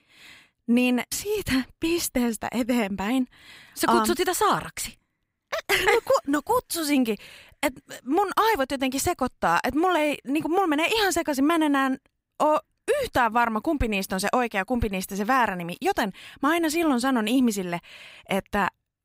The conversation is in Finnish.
niin siitä pisteestä eteenpäin. Sä kutsut um, sitä Saaraksi? No, ku, no kutsusinkin, että mun aivot jotenkin sekoittaa, että mulla, niinku, mulla menee ihan sekaisin, mä en enää o- Yhtään varma, kumpi niistä on se oikea ja kumpi niistä se väärä nimi. Joten mä aina silloin sanon ihmisille, että